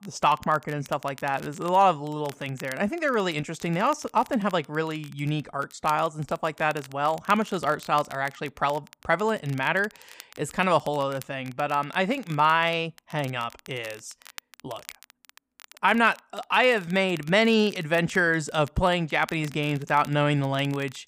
the stock market and stuff like that. There's a lot of little things there and I think they're really interesting. They also often have like really unique art styles and stuff like that as well. How much those art styles are actually pre- prevalent and matter is kind of a whole other thing. But um I think my hang up is look. I'm not I have made many adventures of playing Japanese games without knowing the language